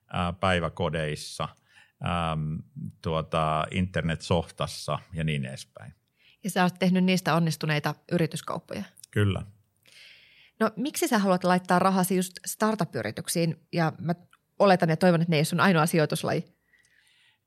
ää, päiväkodeissa, ää, tuota, internetsohtassa ja niin edespäin. Ja sä oot tehnyt niistä onnistuneita yrityskauppoja. Kyllä. No miksi sä haluat laittaa rahasi just startup-yrityksiin? Ja mä oletan ja toivon, että ne ei sun ainoa sijoituslaji.